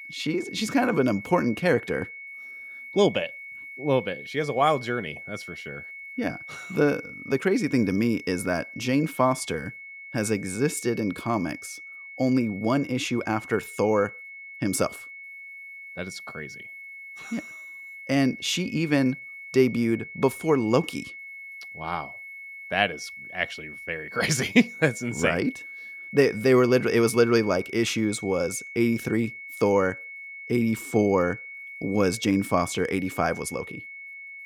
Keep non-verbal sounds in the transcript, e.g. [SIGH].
she's she's kind of an important character. A little bit, a little bit. She has a wild journey, that's for sure. Yeah. [LAUGHS] the the crazy thing to me is that Jane Foster has existed in comics only one issue after Thor himself. That is crazy. [LAUGHS] yeah. And she even Debuted before Loki. Wow, that is actually very crazy. [LAUGHS] That's insane. Right? They, they were literally it was literally like issues was eighty three Thor, eighty four was Jane Foster, eighty five was Loki.